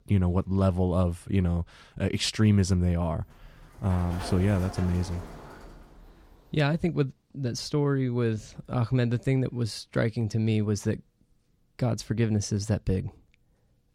you know, what level of, you know, uh, extremism they are. Um, so, yeah, that's amazing. Yeah, I think with that story with Ahmed, the thing that was striking to me was that God's forgiveness is that big.